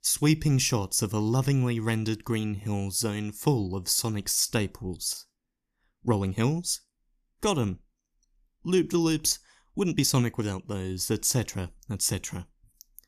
Sweeping shots of a lovingly rendered Green Hill zone full of Sonic staples. Rolling Hills? Got Loop de loops wouldn't be Sonic without those, etc, etc.